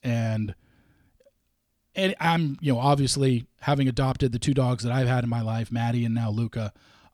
and and I'm, you know, obviously having adopted the two dogs that I've had in my life, Maddie and now Luca.